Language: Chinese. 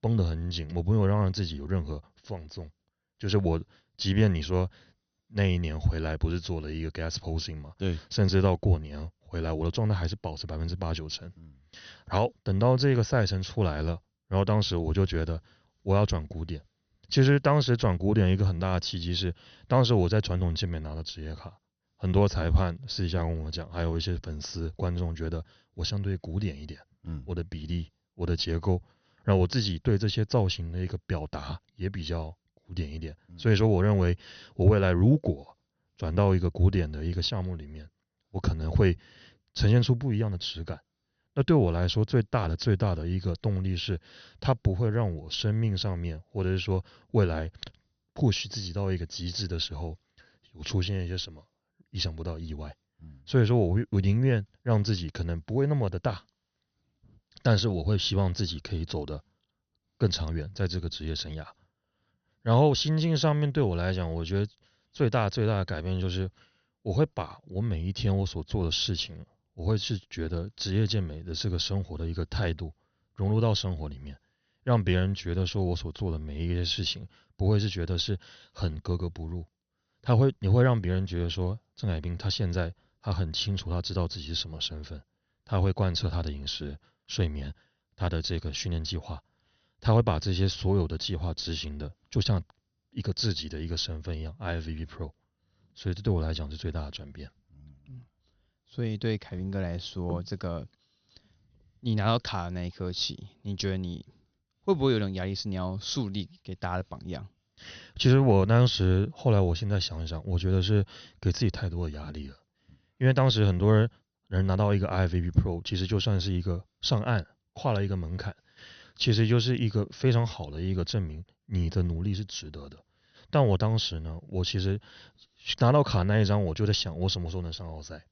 绷得很紧，我不有让让自己有任何放纵。就是我，即便你说那一年回来不是做了一个 gas posing 嘛，对，甚至到过年回来，我的状态还是保持百分之八九成。然后等到这个赛程出来了，然后当时我就觉得。我要转古典，其实当时转古典一个很大的契机是，当时我在传统界面拿到职业卡，很多裁判私下跟我讲，还有一些粉丝观众觉得我相对古典一点，嗯，我的比例、我的结构，让我自己对这些造型的一个表达也比较古典一点。嗯、所以说，我认为我未来如果转到一个古典的一个项目里面，我可能会呈现出不一样的质感。那对我来说，最大的最大的一个动力是，它不会让我生命上面，或者是说未来或许自己到一个极致的时候，有出现一些什么意想不到意外。嗯，所以说我我宁愿让自己可能不会那么的大，但是我会希望自己可以走得更长远，在这个职业生涯。然后心境上面对我来讲，我觉得最大最大的改变就是，我会把我每一天我所做的事情。我会是觉得职业健美的这个生活的一个态度融入到生活里面，让别人觉得说我所做的每一件事情不会是觉得是很格格不入，他会你会让别人觉得说郑海斌他现在他很清楚他知道自己是什么身份，他会贯彻他的饮食、睡眠、他的这个训练计划，他会把这些所有的计划执行的就像一个自己的一个身份一样 i v p Pro，所以这对我来讲是最大的转变。所以，对凯宾哥来说，这个你拿到卡的那一刻起，你觉得你会不会有种压力？是你要树立给大家的榜样。其实我当时，后来我现在想一想，我觉得是给自己太多的压力了。因为当时很多人拿到一个 i v b pro，其实就算是一个上岸跨了一个门槛，其实就是一个非常好的一个证明，你的努力是值得的。但我当时呢，我其实拿到卡那一张，我就在想，我什么时候能上好赛